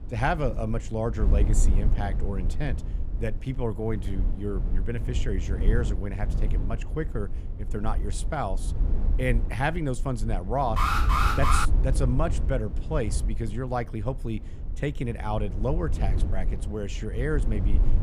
to have a, a much larger legacy impact or intent that people are going to your your beneficiaries, your heirs are going to have to take it much quicker if they're not your spouse. And having those funds in that Roth, that's that's a much better place because you're likely, hopefully, taking it out at lower tax brackets. Whereas your heirs may be